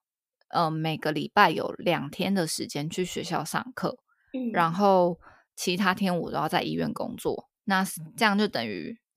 ，呃，每个礼拜有两天的时间去学校上课、嗯，然后其他天我都要在医院工作。那这样就等于